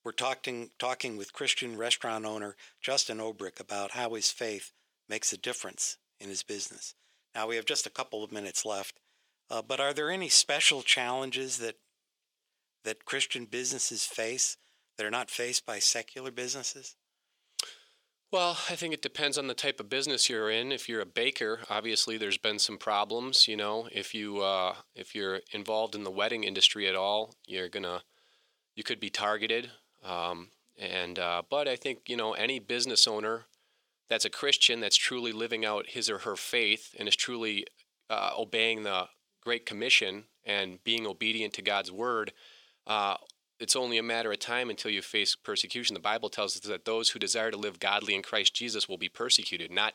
we're talking talking with Christian restaurant owner Justin Obrick about how his faith makes a difference in his business. Now, we have just a couple of minutes left, uh, but are there any special challenges that, that Christian businesses face that are not faced by secular businesses? Well, I think it depends on the type of business you're in. If you're a baker, obviously there's been some problems. You know, if you uh, if you're involved in the wedding industry at all, you're gonna you could be targeted. Um, and uh, but I think you know any business owner that's a Christian that's truly living out his or her faith and is truly uh, obeying the Great Commission and being obedient to God's word. Uh, it's only a matter of time until you face persecution. The Bible tells us that those who desire to live godly in Christ Jesus will be persecuted. Not